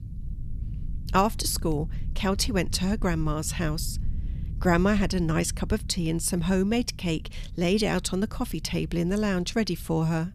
After school, Kelty went to her grandma's house. Grandma had a nice cup of tea and some homemade cake laid out on the coffee table in the lounge, ready for her.